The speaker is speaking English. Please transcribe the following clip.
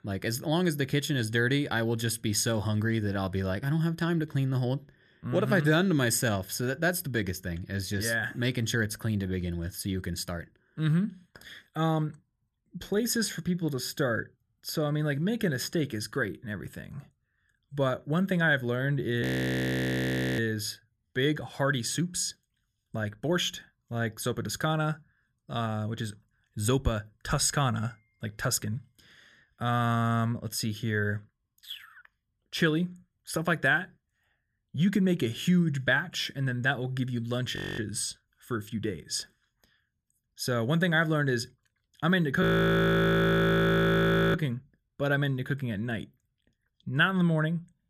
Like as long as the kitchen is dirty, I will just be so hungry that I'll be like, I don't have time to clean the whole mm-hmm. what have I done to myself? So that, that's the biggest thing is just yeah. making sure it's clean to begin with. So you can start. Mm-hmm. Um, places for people to start. So, I mean, like making a steak is great and everything, but one thing I've learned is big hearty soups, like borscht, like sopa tuscana, uh, which is zopa tuscana, like Tuscan. Um, let's see here, chili, stuff like that. You can make a huge batch and then that will give you lunches for a few days. So one thing I've learned is I'm into cooking, but I'm into cooking at night, not in the morning,